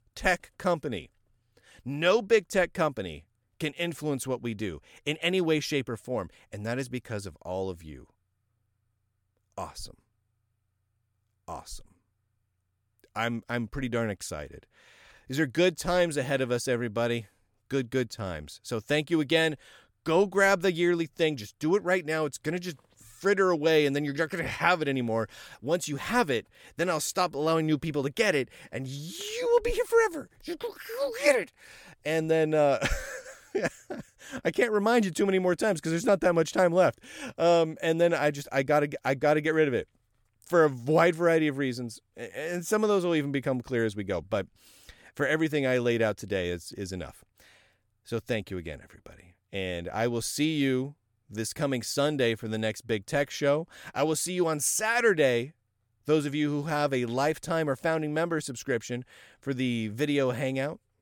tech company. No big tech company can influence what we do in any way, shape, or form. And that is because of all of you. Awesome. Awesome. I'm, I'm pretty darn excited. These are good times ahead of us, everybody? Good good times. So thank you again. Go grab the yearly thing. Just do it right now. It's gonna just fritter away, and then you're not gonna have it anymore. Once you have it, then I'll stop allowing new people to get it, and you will be here forever. Go get it. And then uh, I can't remind you too many more times because there's not that much time left. Um, and then I just I gotta I gotta get rid of it. For a wide variety of reasons. And some of those will even become clear as we go. But for everything I laid out today is is enough. So thank you again, everybody. And I will see you this coming Sunday for the next big tech show. I will see you on Saturday, those of you who have a lifetime or founding member subscription for the video hangout,